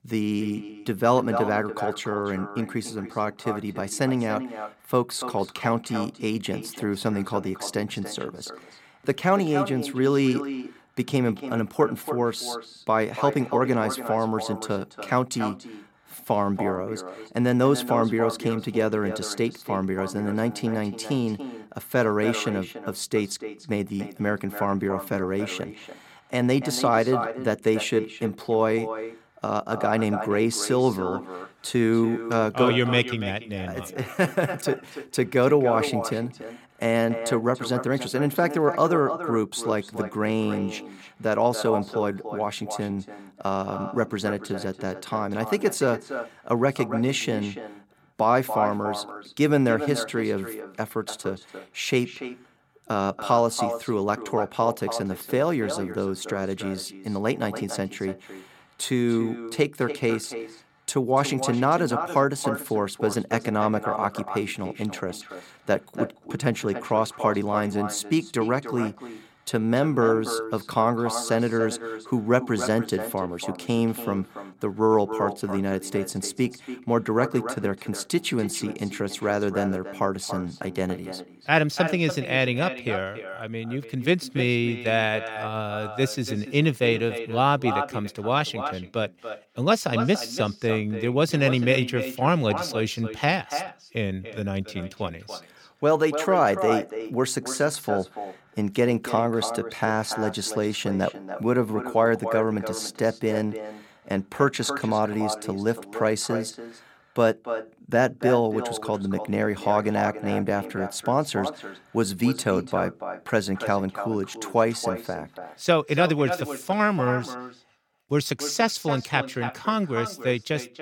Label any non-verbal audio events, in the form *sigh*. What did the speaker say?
the development of agriculture and increases in productivity by sending out folks called county agents through something called the Extension Service. The county agents really Became an important force by helping organize farmers into county farm bureaus, and then those farm bureaus came together into state farm bureaus. And in 1919, a federation of, of states made the American Farm Bureau Federation, and they decided that they should employ uh, a guy named Gray Silver to uh, go. Oh, you're making that name. Up. *laughs* to to go to Washington and to represent their interests and in fact there were other groups like the grange that also employed washington um, representatives at that time and i think it's a, a recognition by farmers given their history of efforts to shape uh, policy through electoral politics and the failures of those strategies in the late 19th century to take their case to washington not as a partisan force but as an economic or occupational interest that would potentially cross party lines and speak directly to members of congress senators who represented farmers who came from the rural parts of the united states and speak more directly to their constituency interests rather than their partisan identities adam something isn't adding up here i mean you've convinced me that uh, this is an innovative lobby that comes to washington but Unless I missed something, there wasn't any major farm legislation passed in the 1920s. Well, they tried. They were successful in getting Congress to pass legislation that would have required the government to step in and purchase commodities to lift prices, but that bill, which was called the McNary-Hogan Act named after its sponsors, was vetoed by President Calvin Coolidge twice in fact. So, in other words, the farmers were successful in capturing Congress, they just